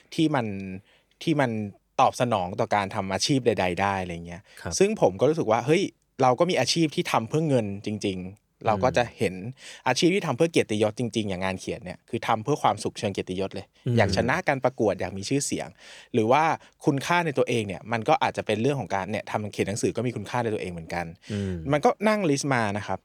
ที่มันที่มันตอบสนองต่อการทําอาชีพใดๆได้อะไรเงี้ยซึ่งผมก็รู้สึกว่าเฮ้เราก็มีอาชีพที่ทําเพื่อเงินจริงๆเราก็จะเห็นอาชีพที่ทาเพื่อเกียรติยศจริงๆอย่างงานเขียนเนี่ยคือทําเพื่อความสุขเชิงเกียรติยศเลยอยากชนะการประกวดอยากมีชื่อเสียงหรือว่าคุณค่าในตัวเองเนี่ยมันก็อาจจะเป็นเรื่องของการเนี่ยทำาเขียนหนังสือก็มีคุณค่าในตัวเองเหมือนกันมันก็นั่งลิสมานะครับ